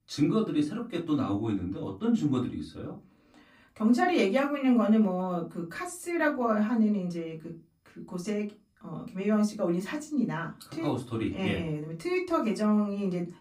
증거들이 새롭게 또 나오고 있는데 어떤 증거들이 있어요? 경찰이 얘기하고 있는 거는 뭐그 카스라고 하는 이제 그그 고색 그 곳에... 어 김예영 씨가 올린 사진이나 트위... 카카오 스토리 네, 예. 네. 그다음에 트위터 계정이